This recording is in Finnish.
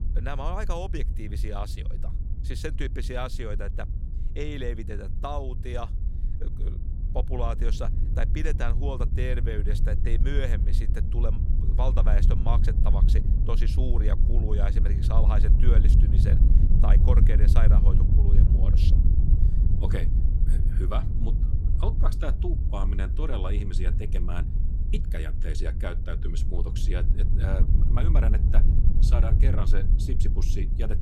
nämä ovat aika objektiivisia asioita. Siis sen tyyppisiä asioita, että ei levitetä tautia populaatiossa tai pidetään huolta terveydestä, ettei myöhemmin sitten tule valtaväestön maksettavaksi tosi suuria kuluja, esimerkiksi alhaisen työllistymisen tai korkeiden sairaanhoitokulujen muodossa. Okei, hyvä. Mutta auttaako tämä tuuppaaminen todella ihmisiä tekemään pitkäjänteisiä käyttäytymismuutoksia? Et, et, et, mä ymmärrän, että Saadaan kerran se sipsipussi